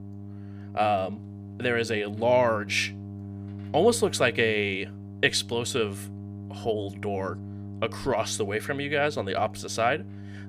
um, there is a large almost looks like a explosive hole door across the way from you guys on the opposite side